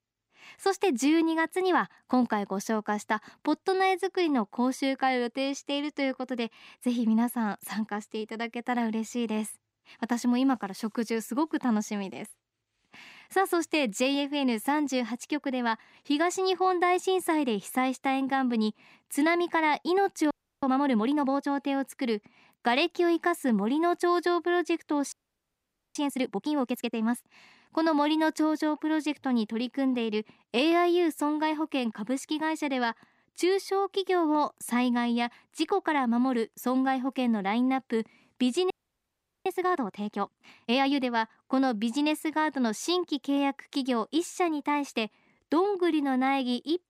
そして12月には今回ご紹介したポット苗作りの講習会を予定しているということでぜひ皆さん参加していただけたら嬉しいです私も今から植樹すごく楽しみですさあそして JFN38 局では東日本大震災で被災した沿岸部に津波から命を守る森の防潮堤を作る瓦礫を生かす森の頂上プロジェクトを支援する募金を受け付けていますこの森の頂上プロジェクトに取り組んでいる AIU 損害保険株式会社では中小企業を災害や事故から守る損害保険のラインナップビジネスガードを提供 AIU ではこのビジネスガードの新規契約企業1社に対してどんぐりの苗木1